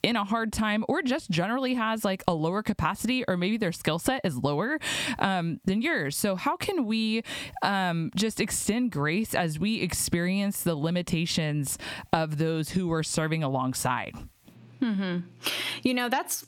in a hard time, or just generally has like a lower capacity, or maybe their skill set is lower um, than yours. So, how can we um, just extend grace as we experience the limitations of those who are serving alongside? Mm-hmm. You know, that's